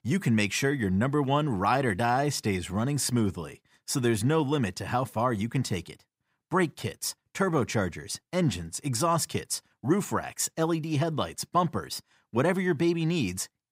you can make sure your number one ride or die stays running smoothly, so there's no limit to how far you can take it. Brake kits, turbochargers, engines, exhaust kits, roof racks, LED headlights, bumpers, whatever your baby needs,